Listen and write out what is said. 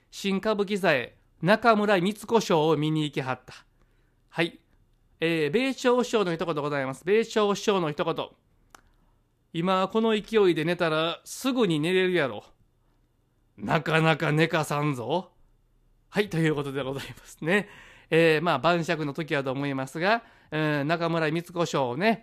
新歌舞伎座へ中村光子賞を見に行きはった。はい。えー、米朝師匠の一言でございます。米朝師匠の一言。今この勢いで寝たら、すぐに寝れるやろ。なかなか寝かさんぞ。はい。ということでございますね。えー、まあ、晩酌の時はと思いますが、うん、中村光子賞をね